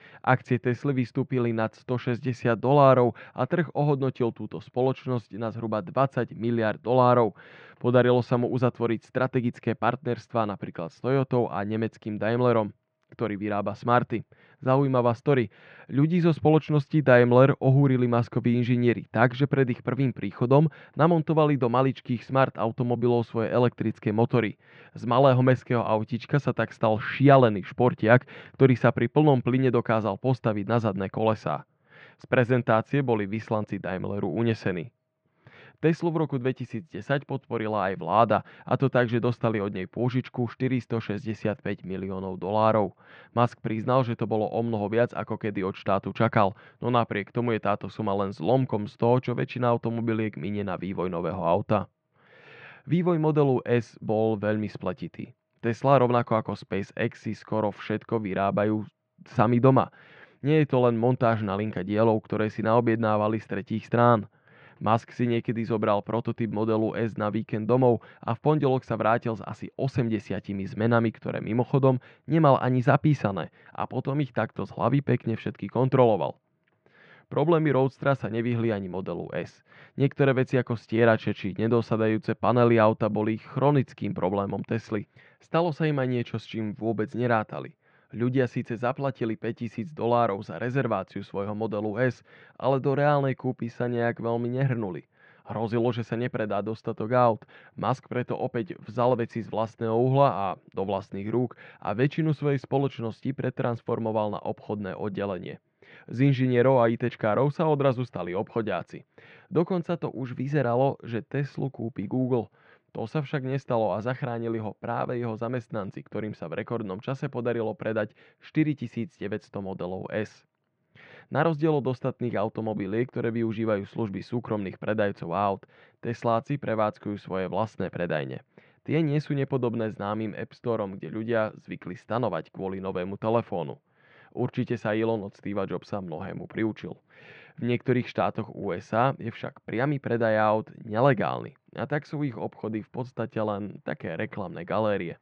Akcie Tesly vystúpili nad 160 dolárov a trh ohodnotil túto spoločnosť na zhruba 20 miliard dolárov. Podarilo sa mu uzatvoriť strategické partnerstvá napríklad s Toyotou a nemeckým Daimlerom ktorý vyrába smarty. Zaujímavá story. Ľudí zo spoločnosti Daimler ohúrili maskoví inžinieri tak, že pred ich prvým príchodom namontovali do maličkých smart automobilov svoje elektrické motory. Z malého mestského autička sa tak stal šialený športiak, ktorý sa pri plnom plyne dokázal postaviť na zadné kolesá. Z prezentácie boli vyslanci Daimleru unesení. Teslu v roku 2010 podporila aj vláda a to tak, že dostali od nej pôžičku 465 miliónov dolárov. Musk priznal, že to bolo o mnoho viac ako kedy od štátu čakal, no napriek tomu je táto suma len zlomkom z toho, čo väčšina automobiliek minie na vývoj nového auta. Vývoj modelu S bol veľmi splatitý. Tesla rovnako ako SpaceX si skoro všetko vyrábajú sami doma. Nie je to len montáž na linka dielov, ktoré si naobjednávali z tretích strán. Musk si niekedy zobral prototyp modelu S na víkend domov a v pondelok sa vrátil s asi 80 zmenami, ktoré mimochodom nemal ani zapísané a potom ich takto z hlavy pekne všetky kontroloval. Problémy Roadstra sa nevyhli ani modelu S. Niektoré veci ako stierače či nedosadajúce panely auta boli chronickým problémom Tesly. Stalo sa im aj niečo, s čím vôbec nerátali. Ľudia síce zaplatili 5000 dolárov za rezerváciu svojho modelu S, ale do reálnej kúpy sa nejak veľmi nehrnuli. Hrozilo, že sa nepredá dostatok aut. Musk preto opäť vzal veci z vlastného uhla a do vlastných rúk a väčšinu svojej spoločnosti pretransformoval na obchodné oddelenie. Z inžinierov a ITčkárov sa odrazu stali obchodiaci. Dokonca to už vyzeralo, že Teslu kúpi Google. To sa však nestalo a zachránili ho práve jeho zamestnanci, ktorým sa v rekordnom čase podarilo predať 4900 modelov S. Na rozdiel od ostatných automobilí, ktoré využívajú služby súkromných predajcov aut, Tesláci prevádzkujú svoje vlastné predajne. Tie nie sú nepodobné známym App Storeom, kde ľudia zvykli stanovať kvôli novému telefónu. Určite sa Elon od Steve Jobsa mnohému priučil. V niektorých štátoch USA je však priamy predaj aut nelegálny a tak sú ich obchody v podstate len také reklamné galérie.